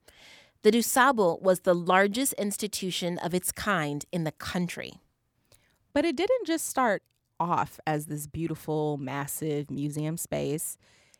the DuSable was the largest institution of its kind in the country. But it didn't just start off as this beautiful, massive museum space,